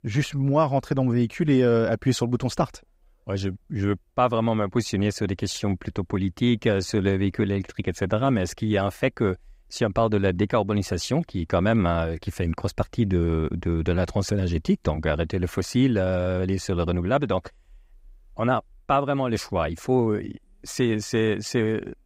juste moi rentrer dans mon véhicule et euh, appuyer sur le bouton start. Ouais, je je veux pas vraiment m'impositionner sur des questions plutôt politiques sur le véhicule électrique etc. Mais est-ce qu'il y a un fait que si on parle de la décarbonisation qui est quand même euh, qui fait une grosse partie de, de, de la transition énergétique donc arrêter le fossile euh, aller sur le renouvelable donc on n'a pas vraiment les choix il faut c'est, c'est, c'est